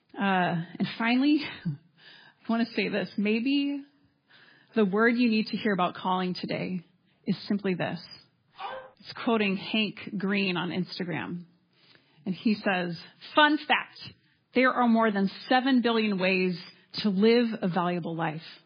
uh, and finally i want to say this maybe the word you need to hear about calling today is simply this it's quoting hank green on instagram and he says fun fact there are more than 7 billion ways to live a valuable life.